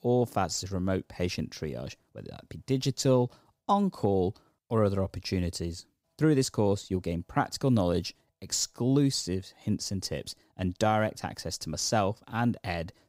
all facets of remote patient triage, whether that be digital, on call, or other opportunities. Through this course you'll gain practical knowledge, exclusive hints and tips and direct access to myself and Ed